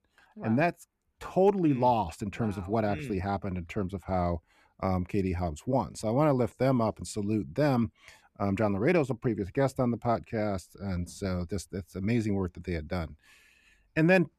Wow. and that's totally lost in terms wow. of what actually happened in terms of how um, katie hobbs won so i want to lift them up and salute them um, john laredo is a previous guest on the podcast and so this, this amazing work that they had done and then